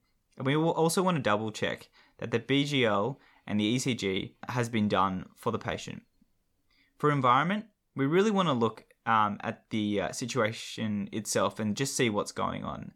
and we will also want to double check that the BGL and the ECG has been done for the patient. For environment, we really want to look um, at the uh, situation itself and just see what's going on.